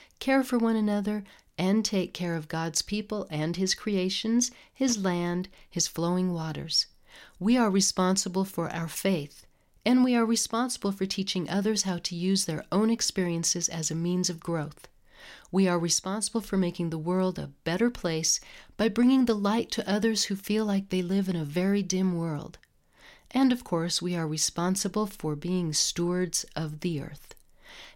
care for one another, and take care of God's people and His creations, His land, His flowing waters. We are responsible for our faith. And we are responsible for teaching others how to use their own experiences as a means of growth. We are responsible for making the world a better place by bringing the light to others who feel like they live in a very dim world. And of course, we are responsible for being stewards of the earth.